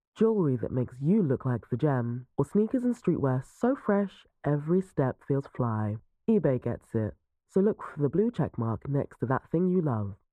jewelry that makes you look like the gem, or sneakers and streetwear so fresh every step feels fly. eBay gets it. So look for the blue check mark next to that thing you love.